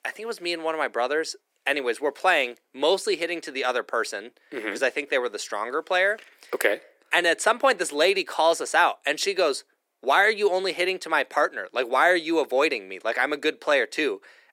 i think it was me and one of my brothers anyways we're playing mostly hitting to the other person mm-hmm. because i think they were the stronger player okay and at some point this lady calls us out and she goes why are you only hitting to my partner like why are you avoiding me like i'm a good player too